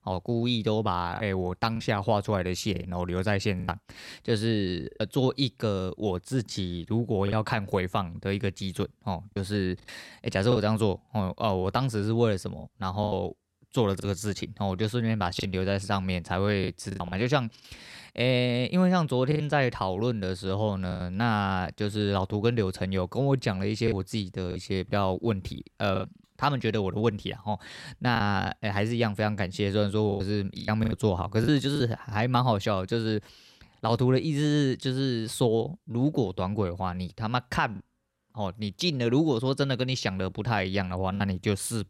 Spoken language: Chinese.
哦，故意都把，诶、欸、我当下画出来的线，然后留在线上，就是，呃，做一个我自己如果要看回放的一个基准，哦，就是，诶、欸、假设我这样做，哦，哦、呃，我当时是为了什么，然后。做了这个事情，那我就顺便把线留在上面才会知道嘛。就像，呃、欸，因为像昨天在讨论的时候呢，那就是老图跟柳成有跟我讲了一些我自己的一些比较问题，呃，他们觉得我的问题啊，吼，那、欸、还是一样非常感谢。虽然说我是一样没有做好，可是就是还蛮好笑的，就是老图的意思是，就是说如果短轨的话，你他妈看。哦，你进了。如果说真的跟你想的不太一样的话，那你就势